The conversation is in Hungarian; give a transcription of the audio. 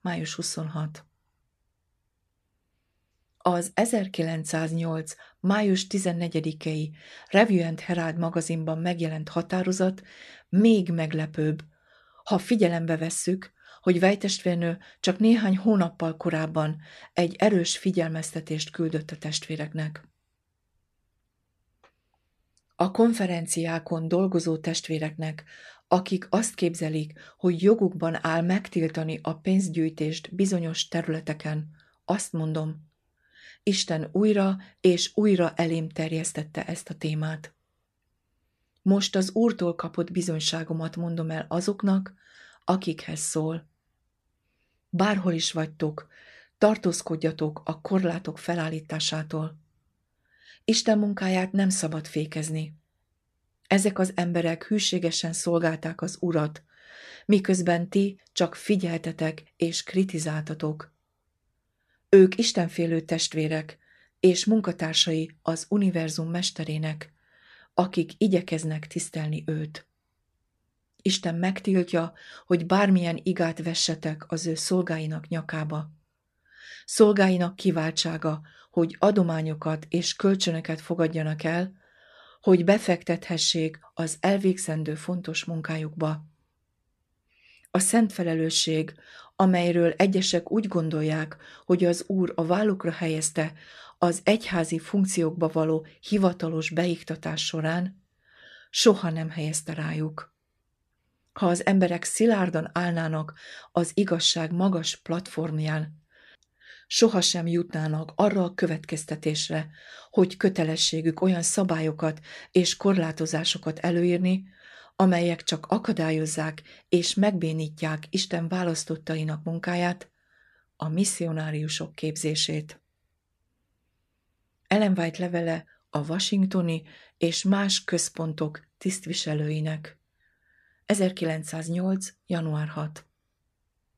május 26. Az 1908. május 14-i Revue and Herald magazinban megjelent határozat még meglepőbb, ha figyelembe vesszük, hogy Vejtestvérnő csak néhány hónappal korábban egy erős figyelmeztetést küldött a testvéreknek. A konferenciákon dolgozó testvéreknek, akik azt képzelik, hogy jogukban áll megtiltani a pénzgyűjtést bizonyos területeken, azt mondom, Isten újra és újra elém terjesztette ezt a témát. Most az Úrtól kapott bizonyságomat mondom el azoknak, akikhez szól. Bárhol is vagytok, tartózkodjatok a korlátok felállításától. Isten munkáját nem szabad fékezni. Ezek az emberek hűségesen szolgálták az Urat, miközben ti csak figyeltetek és kritizáltatok. Ők istenfélő testvérek és munkatársai az univerzum mesterének, akik igyekeznek tisztelni őt. Isten megtiltja, hogy bármilyen igát vessetek az ő szolgáinak nyakába. Szolgáinak kiváltsága, hogy adományokat és kölcsönöket fogadjanak el, hogy befektethessék az elvégzendő fontos munkájukba. A szentfelelősség amelyről egyesek úgy gondolják, hogy az Úr a vállukra helyezte az egyházi funkciókba való hivatalos beiktatás során, soha nem helyezte rájuk. Ha az emberek szilárdan állnának az igazság magas platformján, sohasem jutnának arra a következtetésre, hogy kötelességük olyan szabályokat és korlátozásokat előírni, amelyek csak akadályozzák és megbénítják Isten választottainak munkáját, a misszionáriusok képzését. Ellen levele a washingtoni és más központok tisztviselőinek. 1908. január 6.